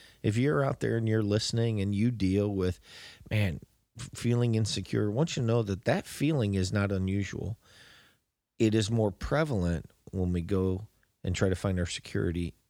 If you're out there and you're listening and you deal with, man, Feeling insecure, once you know that that feeling is not unusual, it is more prevalent when we go and try to find our security